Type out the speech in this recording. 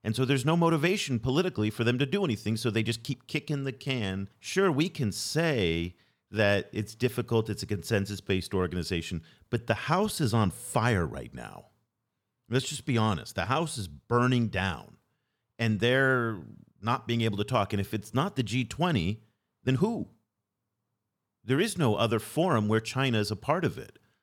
And so there's no motivation politically for them to do anything. So they just keep kicking the can. Sure, we can say. That it's difficult, it's a consensus based organization, but the house is on fire right now. Let's just be honest. The house is burning down and they're not being able to talk. And if it's not the G20, then who? There is no other forum where China is a part of it